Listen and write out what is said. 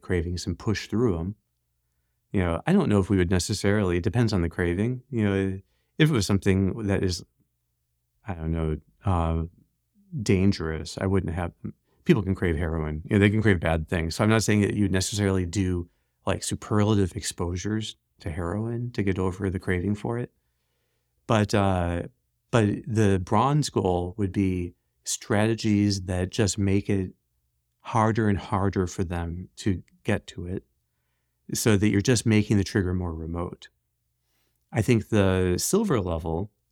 cravings and push through them. You know, I don't know if we would necessarily, it depends on the craving. you know, if it was something that is, I don't know, uh, dangerous, I wouldn't have people can crave heroin, you know, they can crave bad things. So I'm not saying that you'd necessarily do like superlative exposures to heroin to get over the craving for it. But uh, but the bronze goal would be, strategies that just make it harder and harder for them to get to it so that you're just making the trigger more remote i think the silver level